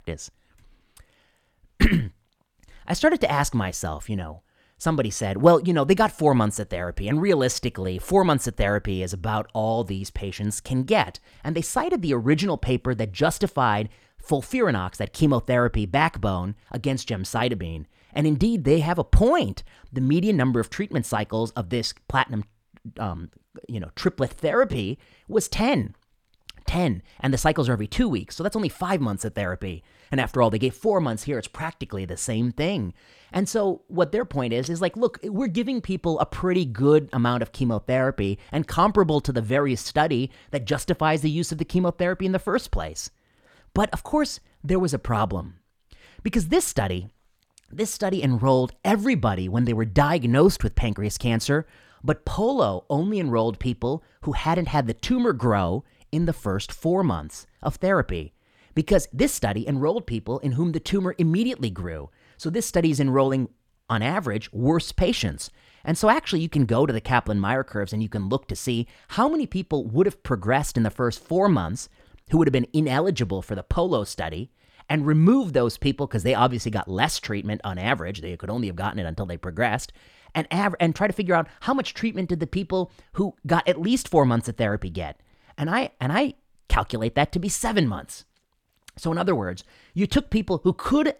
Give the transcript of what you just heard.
I started to ask myself, you know, somebody said, well, you know, they got 4 months of therapy and realistically, 4 months of therapy is about all these patients can get, and they cited the original paper that justified fulfirinox that chemotherapy backbone against gemcitabine, and indeed they have a point. The median number of treatment cycles of this platinum um, you know, triplet therapy was 10. 10 and the cycles are every 2 weeks so that's only 5 months of therapy and after all they gave 4 months here it's practically the same thing and so what their point is is like look we're giving people a pretty good amount of chemotherapy and comparable to the various study that justifies the use of the chemotherapy in the first place but of course there was a problem because this study this study enrolled everybody when they were diagnosed with pancreas cancer but polo only enrolled people who hadn't had the tumor grow in the first four months of therapy, because this study enrolled people in whom the tumor immediately grew. So, this study is enrolling, on average, worse patients. And so, actually, you can go to the Kaplan Meyer curves and you can look to see how many people would have progressed in the first four months who would have been ineligible for the POLO study and remove those people because they obviously got less treatment on average. They could only have gotten it until they progressed and, av- and try to figure out how much treatment did the people who got at least four months of therapy get. And I, and I calculate that to be seven months so in other words you took people who could